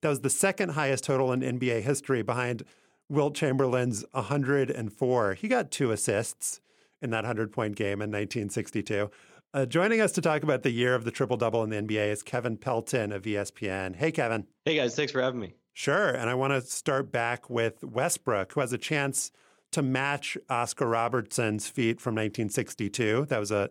That was the second highest total in NBA history behind. Wilt Chamberlain's 104. He got two assists in that hundred-point game in 1962. Uh, joining us to talk about the year of the triple double in the NBA is Kevin Pelton of ESPN. Hey, Kevin. Hey, guys. Thanks for having me. Sure. And I want to start back with Westbrook, who has a chance to match Oscar Robertson's feat from 1962. That was a